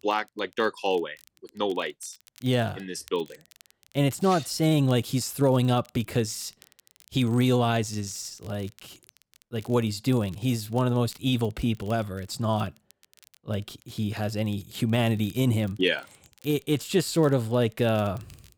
black, like dark hallway no lights yeah in this building and it's not saying like he's throwing up because he realizes like like what he's doing he's one of the most evil people ever it's not like he has any humanity in him yeah it, it's just sort of like uh